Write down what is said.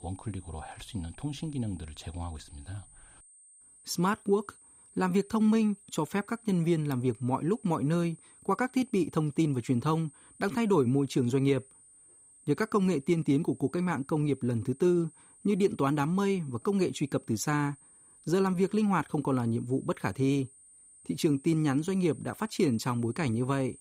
할수 있는 통신 기능들을 제공하고 Work làm việc thông minh cho phép các nhân viên làm việc mọi lúc mọi nơi qua các thiết bị thông tin và truyền thông đang thay đổi môi trường doanh nghiệp như các công nghệ tiên tiến của cuộc cách mạng công nghiệp lần thứ tư như điện toán đám mây và công nghệ truy cập từ xa giờ làm việc linh hoạt không còn là nhiệm vụ bất khả thi thị trường tin nhắn doanh nghiệp đã phát triển trong bối cảnh như vậy